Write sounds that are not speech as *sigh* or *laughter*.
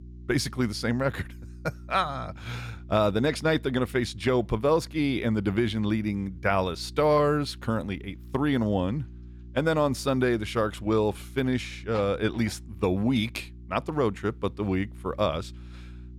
basically the same record. *laughs* uh, the next night they're going to face Joe Pavelski and the division leading Dallas Stars, currently eight three and one. And then on Sunday, the Sharks will finish uh, at least the week not the road trip, but the week for us